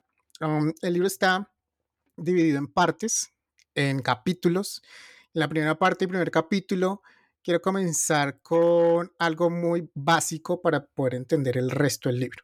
Um, el libro está dividido en partes, en capítulos en la primera parte y primer capítulo quiero comenzar con algo muy básico para poder entender el resto del libro